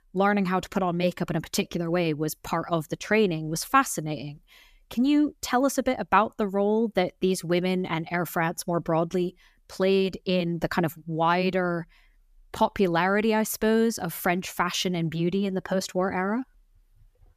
learning how to put on makeup in a particular way was part of the training was fascinating. Can you tell us a bit about the role that these women and Air France more broadly played in the kind of wider popularity, I suppose, of French fashion and beauty in the post-war era?